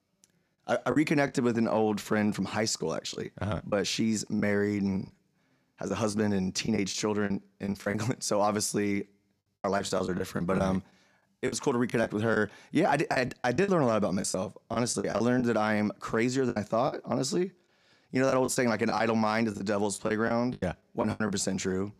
I, I reconnected with an old friend from high school, actually, uh-huh. but she's married and has a husband and teenage children in Franklin. So obviously, our lifestyles are different. But right. um, it was cool to reconnect with her. Yeah, I, did, I I did learn a lot about myself. Honestly, I learned that I am crazier than I thought. Honestly, you know that old saying like an idle mind is the devil's playground. Yeah, 100 percent true.